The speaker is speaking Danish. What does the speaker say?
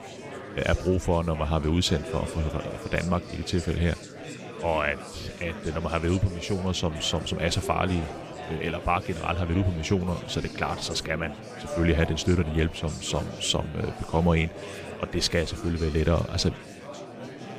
øh, er brug for, når man har været udsendt for, for, for Danmark i det tilfælde her. Og at, at når man har været ude på missioner, som, som, som er så farlige, øh, eller bare generelt har været ude på missioner, så det er det klart, så skal man selvfølgelig have den støttende hjælp, som, som, som øh, bekommer en. Og det skal selvfølgelig være lettere. Altså,